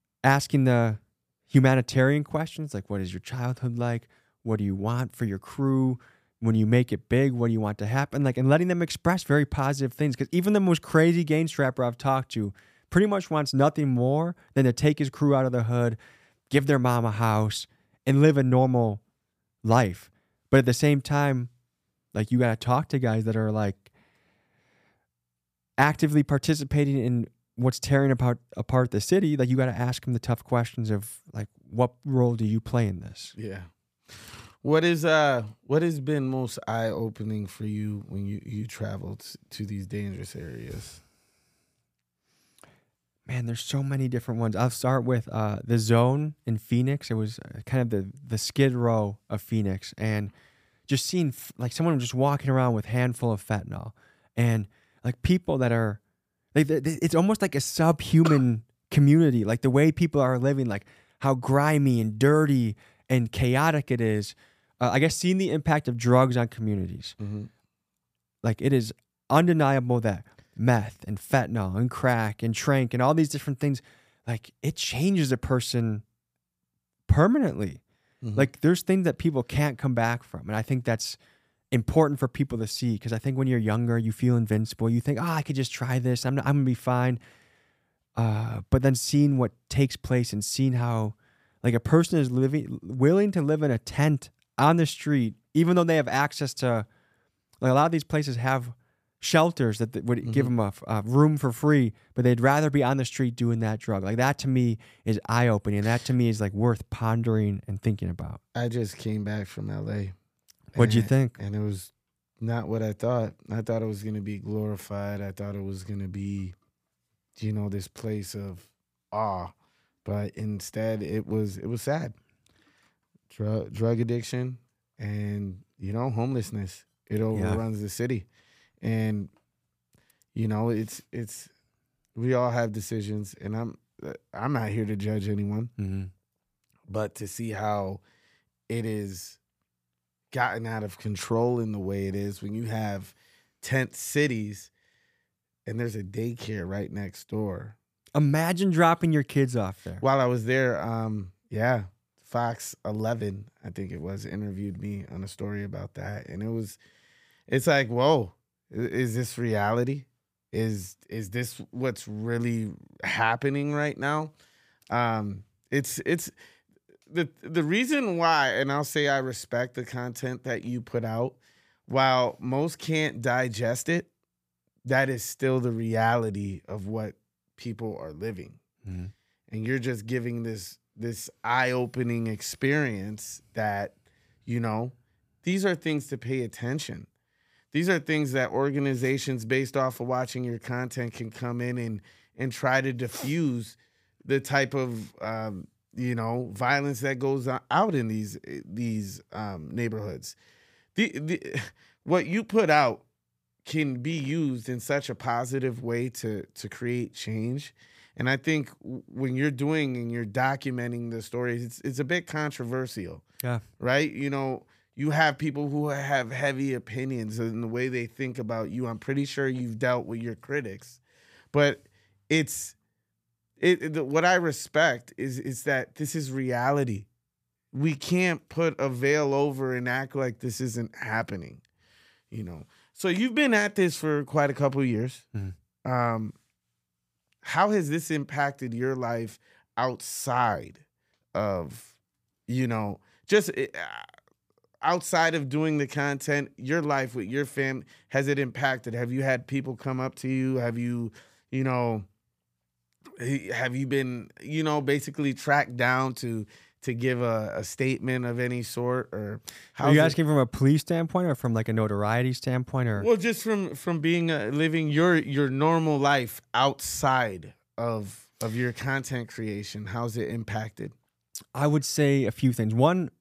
asking the humanitarian questions like what is your childhood like what do you want for your crew when you make it big what do you want to happen like and letting them express very positive things because even the most crazy game strapper i've talked to pretty much wants nothing more than to take his crew out of the hood give their mom a house and live a normal life but at the same time like you gotta talk to guys that are like actively participating in what's tearing apart, apart the city like you gotta ask him the tough questions of like what role do you play in this yeah what is uh what has been most eye-opening for you when you you traveled to these dangerous areas man there's so many different ones i'll start with uh the zone in phoenix it was kind of the the skid row of phoenix and just seeing like someone just walking around with handful of fentanyl and like people that are like, it's almost like a subhuman community, like the way people are living, like how grimy and dirty and chaotic it is. Uh, I guess seeing the impact of drugs on communities, mm-hmm. like it is undeniable that meth and fentanyl and crack and trank and all these different things, like it changes a person permanently. Mm-hmm. Like there's things that people can't come back from. And I think that's important for people to see because i think when you're younger you feel invincible you think oh i could just try this i'm, not, I'm gonna be fine uh, but then seeing what takes place and seeing how like a person is living, willing to live in a tent on the street even though they have access to like a lot of these places have shelters that would mm-hmm. give them a, a room for free but they'd rather be on the street doing that drug like that to me is eye-opening that to me is like worth pondering and thinking about i just came back from la What'd you think? And, and it was not what I thought. I thought it was going to be glorified. I thought it was going to be, you know, this place of awe. But instead, it was it was sad. Drug drug addiction and you know homelessness. It overruns yeah. the city, and you know it's it's we all have decisions, and I'm I'm not here to judge anyone, mm-hmm. but to see how it is gotten out of control in the way it is when you have tent cities and there's a daycare right next door imagine dropping your kids off there while i was there um, yeah fox 11 i think it was interviewed me on a story about that and it was it's like whoa is this reality is is this what's really happening right now um it's it's the, the reason why and i'll say i respect the content that you put out while most can't digest it that is still the reality of what people are living mm-hmm. and you're just giving this this eye-opening experience that you know these are things to pay attention these are things that organizations based off of watching your content can come in and and try to diffuse the type of um, you know, violence that goes out in these these um neighborhoods the, the what you put out can be used in such a positive way to to create change and i think when you're doing and you're documenting the stories it's it's a bit controversial yeah right you know you have people who have heavy opinions and the way they think about you i'm pretty sure you've dealt with your critics but it's it, it, what i respect is is that this is reality we can't put a veil over and act like this isn't happening you know so you've been at this for quite a couple of years mm-hmm. um how has this impacted your life outside of you know just outside of doing the content your life with your family has it impacted have you had people come up to you have you you know have you been, you know, basically tracked down to to give a, a statement of any sort, or are you asking from a police standpoint, or from like a notoriety standpoint, or well, just from from being a, living your your normal life outside of of your content creation? How's it impacted? I would say a few things. One,